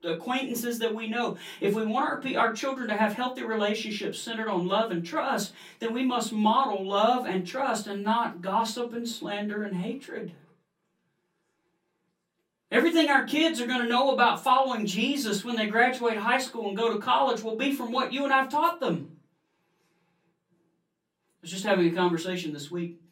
acquaintances that we know, if we want our, our children to have healthy relationships centered on love and trust, then we must model love and trust and not gossip and slander and hatred. Everything our kids are going to know about following Jesus when they graduate high school and go to college will be from what you and I've taught them. I was just having a conversation this week.